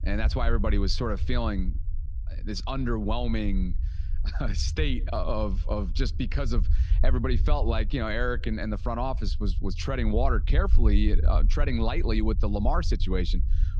and that's why everybody was sort of feeling this underwhelming a state of of just because of everybody felt like you know Eric and, and the front office was was treading water carefully uh, treading lightly with the Lamar situation.